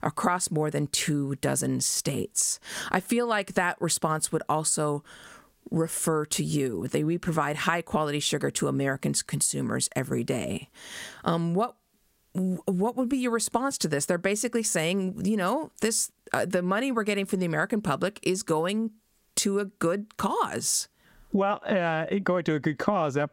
across more than 2 dozen states. I feel like that response would also refer to you they we provide high quality sugar to americans consumers every day um, what, what would be your response to this they're basically saying you know this uh, the money we're getting from the american public is going to a good cause well uh, going to a good cause that